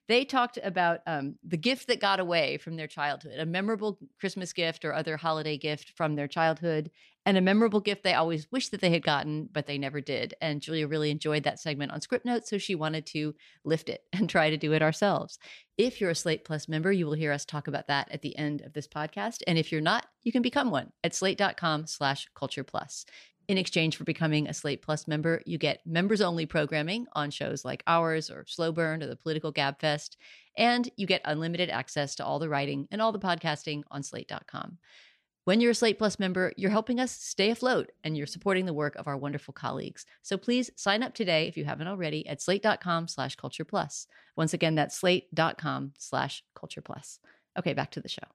They talked about um, the gift that got away from their childhood, a memorable Christmas gift or other holiday gift from their childhood, and a memorable gift they always wished that they had gotten, but they never did. And Julia really enjoyed that segment on Script Notes, so she wanted to lift it and try to do it ourselves. If you're a Slate Plus member, you will hear us talk about that at the end of this podcast. And if you're not, you can become one at slate.com slash culture plus. In exchange for becoming a Slate Plus member, you get members only programming on shows like ours or Slow Burn or the Political Gab Fest. And you get unlimited access to all the writing and all the podcasting on Slate.com. When you're a Slate Plus member, you're helping us stay afloat and you're supporting the work of our wonderful colleagues. So please sign up today if you haven't already at Slate.com slash culture plus. Once again, that's Slate.com slash culture plus. Okay, back to the show.